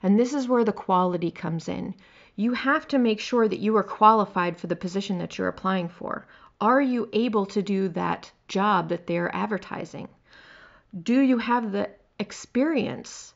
And this is where the quality comes in. You have to make sure that you are qualified for the position that you're applying for. Are you able to do that job that they're advertising? Do you have the experience